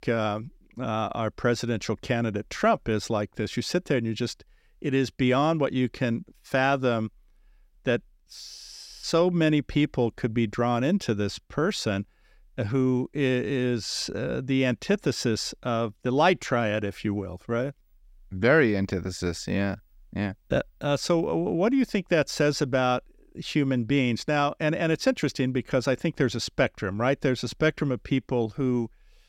Uh, uh, our presidential candidate Trump is like this. You sit there and you just, it is beyond what you can fathom that s- so many people could be drawn into this person who is uh, the antithesis of the light triad, if you will, right? Very antithesis, yeah. Yeah. That, uh, so, what do you think that says about human beings? Now, and, and it's interesting because I think there's a spectrum, right? There's a spectrum of people who